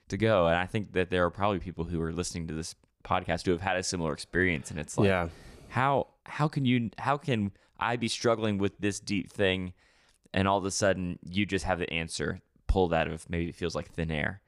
to go? And I think that there are probably people who are listening to this podcast who have had a similar experience. And it's like yeah. how how can you how can I be struggling with this deep thing and all of a sudden you just have the answer pulled out of maybe it feels like thin air